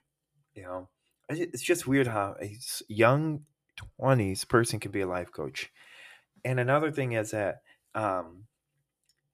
You know? It's just weird how huh? a young twenties person can be a life coach. And another thing is that um